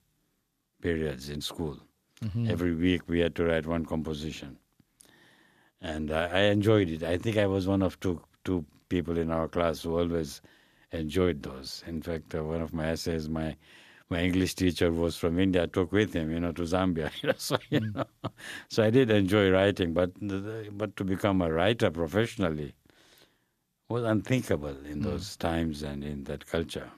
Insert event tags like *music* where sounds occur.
periods in school. Mm-hmm. Every week we had to write one composition and i enjoyed it i think i was one of two, two people in our class who always enjoyed those in fact one of my essays my, my english teacher was from india I took with him you know to zambia *laughs* so, you know. so i did enjoy writing but, but to become a writer professionally was unthinkable in those yeah. times and in that culture